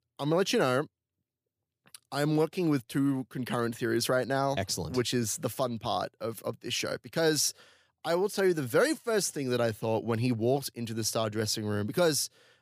I'm gonna let you know. I'm working with two concurrent theories right now. Excellent. Which is the fun part of of this show because I will tell you the very first thing that I thought when he walked into the star dressing room because